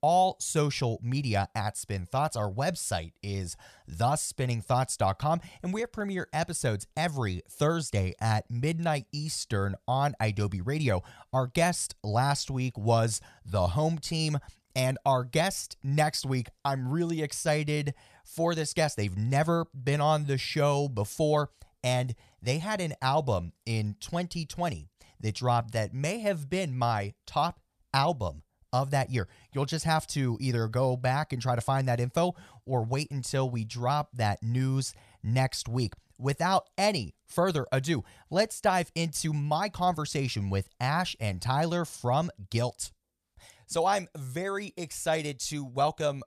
all social media at Spin Thoughts. Our website is thespinningthoughts.com and we have premiere episodes every Thursday at midnight Eastern on Adobe Radio. Our guest last week was The Home Team. And our guest next week, I'm really excited for this guest. They've never been on the show before, and they had an album in 2020 that dropped that may have been my top album of that year. You'll just have to either go back and try to find that info or wait until we drop that news next week. Without any further ado, let's dive into my conversation with Ash and Tyler from Guilt. So I'm very excited to welcome